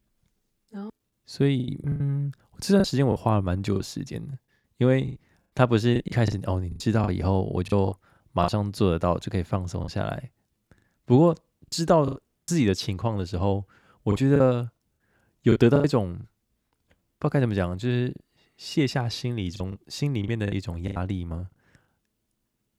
。所以嗯，这段时间我花了蛮久的时间的，因为他不是一开始哦，你知道以后我就。马上做得到就可以放松下来。不过知道自己的情况的时候，我觉得有得到一种不知道该怎么讲，就是卸下心里中心里面的一种压力吗